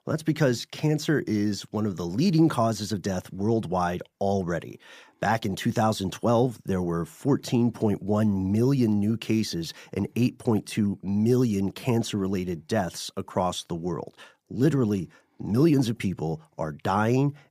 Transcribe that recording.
that's because cancer is one of the leading causes of death worldwide already. Back in 2012, there were 14.1 million new cases and 8.2 million cancer related deaths across the world. Literally, millions of people are dying